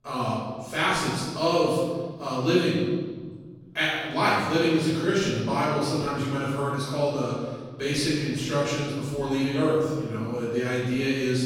uh, facets of uh, living, at life, living as a christian. the bible sometimes you might have heard is called uh, basic instructions before leaving earth. you know, the idea is